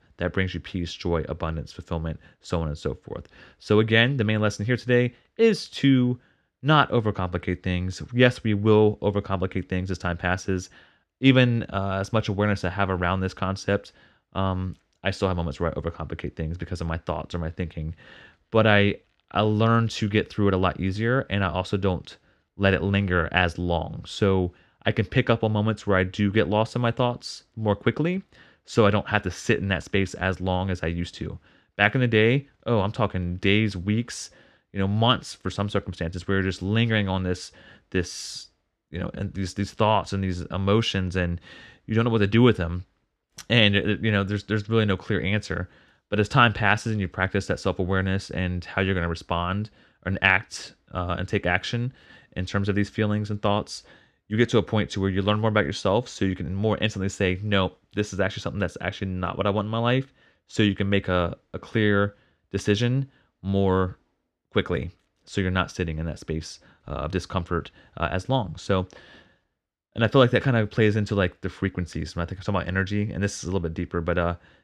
that brings you peace joy abundance fulfillment so on and so forth so again the main lesson here today is to not overcomplicate things yes we will overcomplicate things as time passes even uh, as much awareness i have around this concept um, i still have moments where i overcomplicate things because of my thoughts or my thinking but i i learn to get through it a lot easier and i also don't let it linger as long so i can pick up on moments where i do get lost in my thoughts more quickly so i don't have to sit in that space as long as i used to back in the day oh i'm talking days weeks you know months for some circumstances where we you're just lingering on this this you know and these these thoughts and these emotions and you don't know what to do with them and you know there's there's really no clear answer but as time passes and you practice that self-awareness and how you're going to respond and act uh, and take action in terms of these feelings and thoughts you get to a point to where you learn more about yourself so you can more instantly say no this is actually something that's actually not what i want in my life so you can make a, a clear decision more quickly so you're not sitting in that space of discomfort uh, as long so and i feel like that kind of plays into like the frequencies and i think i'm talking about energy and this is a little bit deeper but uh